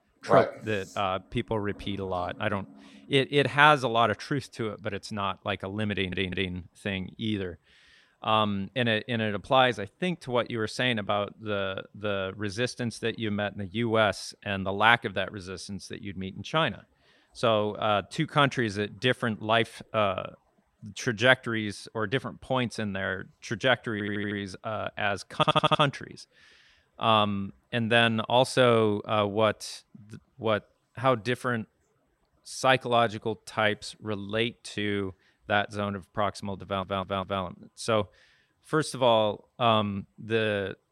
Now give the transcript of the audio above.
trope that uh, people repeat a lot i don't it, it has a lot of truth to it but it's not like a limiting thing either um, and, it, and it applies i think to what you were saying about the the resistance that you met in the us and the lack of that resistance that you'd meet in china so, uh, two countries at different life uh, trajectories or different points in their trajectories uh, as countries, um, and then also uh, what, th- what, how different psychological types relate to that zone of proximal development. So, first of all, um, the